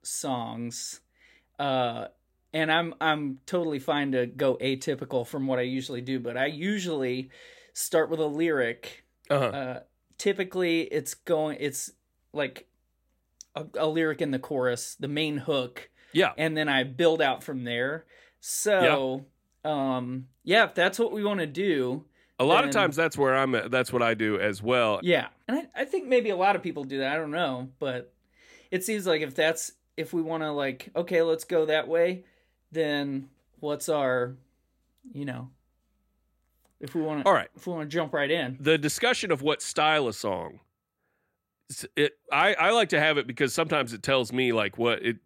songs, uh, and I'm I'm totally fine to go atypical from what I usually do. But I usually start with a lyric. Uh-huh. Uh, typically, it's going. It's like a, a lyric in the chorus, the main hook. Yeah, and then I build out from there. So. Yeah um yeah if that's what we want to do a then, lot of times that's where i'm at that's what i do as well yeah and I, I think maybe a lot of people do that i don't know but it seems like if that's if we want to like okay let's go that way then what's our you know if we want to all right if we want jump right in the discussion of what style a song it I, I like to have it because sometimes it tells me like what it,